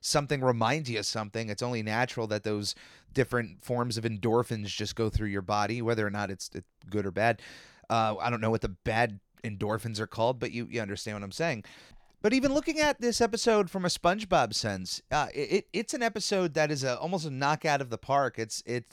something reminds you of something, it's only natural that those different forms of endorphins just go through your body, whether or not it's, it's good or bad. Uh, I don't know what the bad endorphins are called, but you, you understand what I'm saying. But even looking at this episode from a SpongeBob sense, uh, it, it, it's an episode that is a almost a knockout of the park. It's it,